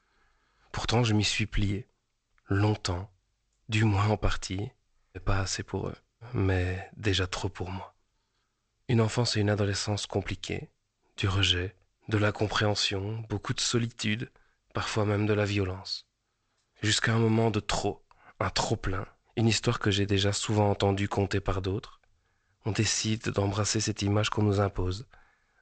Pourtant, je m'y suis plié, longtemps, du moins en partie, mais pas assez pour eux, mais déjà trop pour moi. Une enfance et une adolescence compliquées, du rejet, de la compréhension, beaucoup de solitude, parfois même de la violence. Jusqu'à un moment de trop, un trop plein, une histoire que j'ai déjà souvent entendue conter par d'autres, on décide d'embrasser cette image qu'on nous impose.